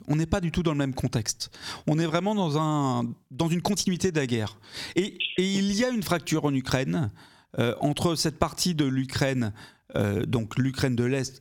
On n'est pas du tout dans le même contexte. On est vraiment dans un dans une continuité de la guerre. Et, et il y a une fracture en Ukraine euh, entre cette partie de l'Ukraine, euh, donc l'Ukraine de l'est